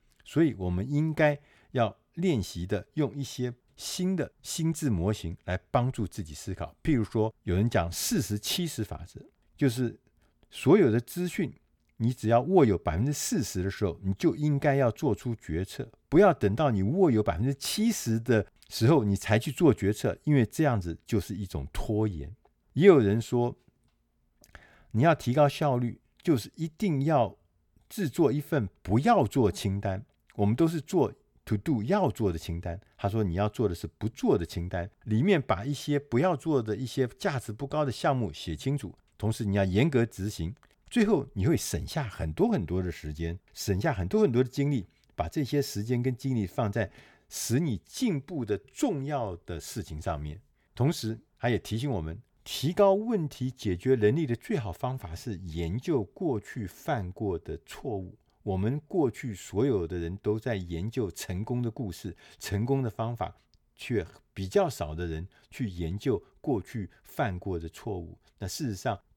所以，我们应该要练习的用一些新的心智模型来帮助自己思考。譬如说，有人讲“四十七十法则”，就是所有的资讯，你只要握有百分之四十的时候，你就应该要做出决策，不要等到你握有百分之七十的时候，你才去做决策，因为这样子就是一种拖延。也有人说，你要提高效率，就是一定要制作一份不要做清单。我们都是做 to do 要做的清单。他说，你要做的是不做的清单，里面把一些不要做的一些价值不高的项目写清楚，同时你要严格执行。最后你会省下很多很多的时间，省下很多很多的精力，把这些时间跟精力放在使你进步的重要的事情上面。同时，他也提醒我们，提高问题解决能力的最好方法是研究过去犯过的错误。我们过去所有的人都在研究成功的故事、成功的方法，却比较少的人去研究过去犯过的错误。那事实上